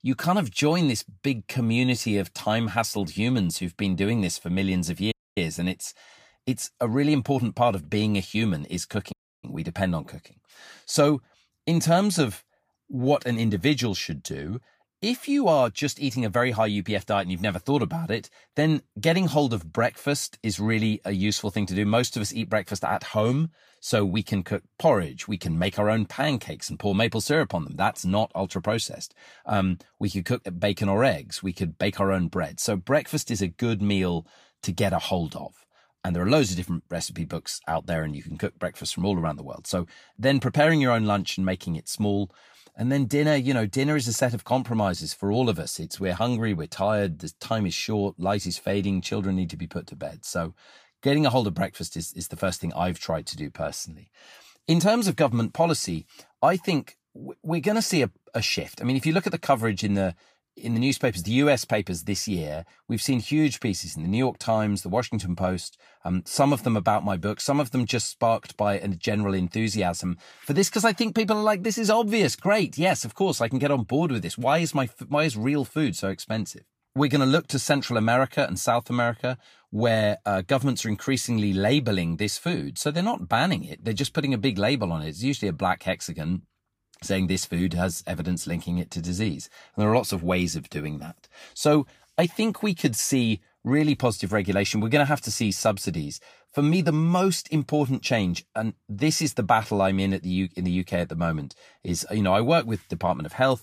you kind of join this big community of time hassled humans who've been doing this for millions of years. And it's, it's a really important part of being a human is cooking. We depend on cooking. So in terms of what an individual should do, if you are just eating a very high UPF diet and you've never thought about it, then getting hold of breakfast is really a useful thing to do. Most of us eat breakfast at home. So we can cook porridge. We can make our own pancakes and pour maple syrup on them. That's not ultra processed. Um, we could cook bacon or eggs. We could bake our own bread. So breakfast is a good meal to get a hold of. And there are loads of different recipe books out there and you can cook breakfast from all around the world. So then preparing your own lunch and making it small. And then dinner, you know, dinner is a set of compromises for all of us. It's we're hungry, we're tired, the time is short, light is fading, children need to be put to bed. So, getting a hold of breakfast is is the first thing I've tried to do personally. In terms of government policy, I think we're going to see a shift. I mean, if you look at the coverage in the. In the newspapers, the US papers this year, we've seen huge pieces in the New York Times, the Washington Post, um, some of them about my book, some of them just sparked by a general enthusiasm for this. Cause I think people are like, this is obvious. Great. Yes, of course. I can get on board with this. Why is my, f- why is real food so expensive? We're going to look to Central America and South America where uh, governments are increasingly labeling this food. So they're not banning it. They're just putting a big label on it. It's usually a black hexagon saying this food has evidence linking it to disease. And there are lots of ways of doing that. So I think we could see really positive regulation. We're going to have to see subsidies. For me, the most important change, and this is the battle I'm in at the, U- in the UK at the moment is, you know, I work with the Department of